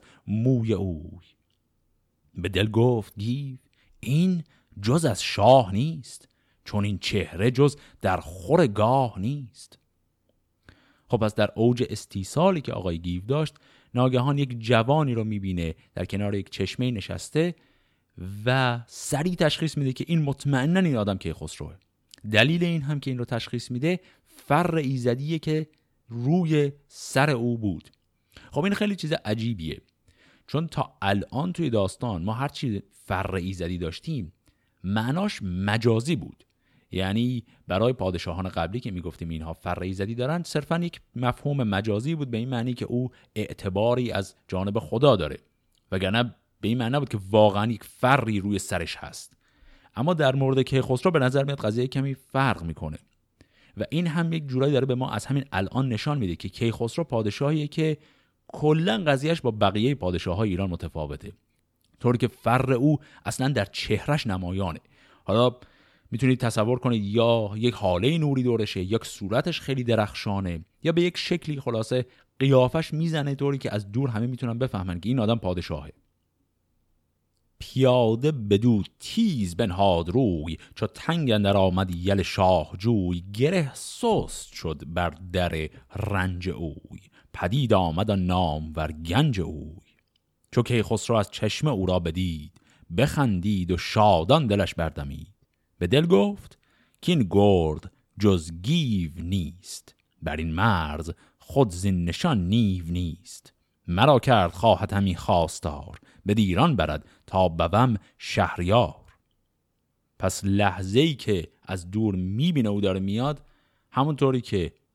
موی اوی به دل گفت این جز از شاه نیست چون این چهره جز در خور گاه نیست خب پس در اوج استیصالی که آقای گیو داشت ناگهان یک جوانی رو میبینه در کنار یک چشمه نشسته و سریع تشخیص میده که این مطمئنا این آدم که خسروه دلیل این هم که این رو تشخیص میده فر ایزدیه که روی سر او بود خب این خیلی چیز عجیبیه چون تا الان توی داستان ما هرچی فر ایزدی داشتیم معناش مجازی بود یعنی برای پادشاهان قبلی که میگفتیم اینها فر زدی دارن صرفا یک مفهوم مجازی بود به این معنی که او اعتباری از جانب خدا داره وگرنه به این معنی بود که واقعا یک فری روی سرش هست اما در مورد کیخسرو به نظر میاد قضیه کمی فرق میکنه و این هم یک جورایی داره به ما از همین الان نشان میده که کیخسرو پادشاهیه که کلا قضیهش با بقیه پادشاه های ایران متفاوته طور که فر او اصلا در چهرش نمایانه حالا میتونید تصور کنید یا یک حاله نوری دورشه یا یک صورتش خیلی درخشانه یا به یک شکلی خلاصه قیافش میزنه طوری که از دور همه میتونن بفهمن که این آدم پادشاهه پیاده بدو تیز بنهاد روی چا تنگ اندر آمد یل شاه جوی گره سست شد بر در رنج اوی پدید آمد نام ور گنج اوی چو که خسرو از چشم او را بدید بخندید و شادان دلش بردمید به دل گفت که این گرد جز گیو نیست بر این مرز خود زین نشان نیو نیست مرا کرد خواهد همین خواستار به ایران برد تا ببم شهریار پس لحظه ای که از دور میبینه او داره میاد همونطوری